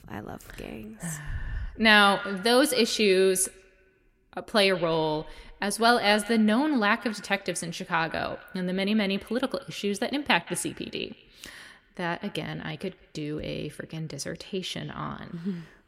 I love gangs now those issues play a role as well as the known lack of detectives in Chicago and the many many political issues that impact the CPD that again I could do a freaking dissertation on